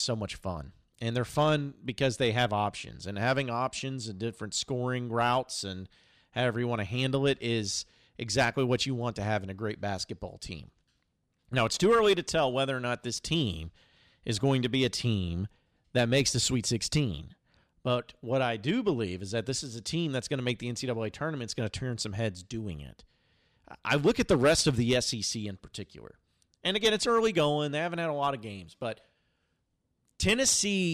so much fun and they're fun because they have options and having options and different scoring routes and however you want to handle it is exactly what you want to have in a great basketball team now, it's too early to tell whether or not this team is going to be a team that makes the Sweet 16. But what I do believe is that this is a team that's going to make the NCAA tournament. It's going to turn some heads doing it. I look at the rest of the SEC in particular. And again, it's early going. They haven't had a lot of games. But Tennessee